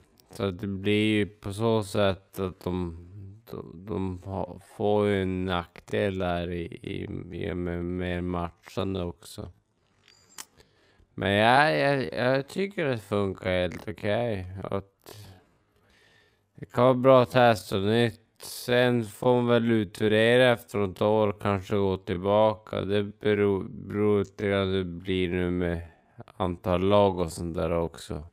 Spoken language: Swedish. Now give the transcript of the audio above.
så att det blir ju på så sätt att de, de, de får ju en nackdel där i, i, i och med mer matchande också. Men ja, jag, jag tycker att det funkar helt okej okay. det kan vara bra testa något nytt. Sen får man väl utvärdera efter ett år, kanske gå tillbaka. Det beror lite på hur det blir nu med antal lag och sånt där också. Mm.